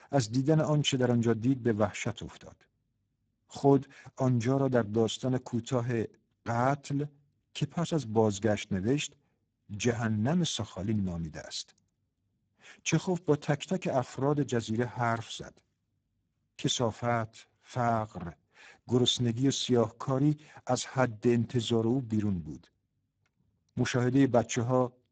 از دیدن آنچه در آنجا دید به وحشت افتاد. خود آنجا را در داستان کوتاه قتل که پس از بازگشت نوشت جهنم سخالی نامیده است. چخوف با تک تک افراد جزیره حرف زد. کسافت، فقر، گرسنگی و سیاهکاری از حد انتظار او بیرون بود. مشاهده بچه ها